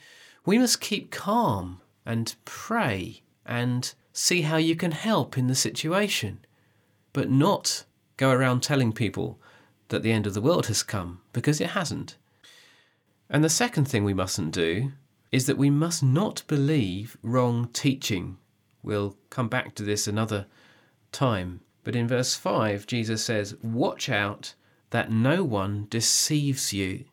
we must keep calm. And pray and see how you can help in the situation, but not go around telling people that the end of the world has come, because it hasn't. And the second thing we mustn't do is that we must not believe wrong teaching. We'll come back to this another time. But in verse 5, Jesus says, Watch out that no one deceives you.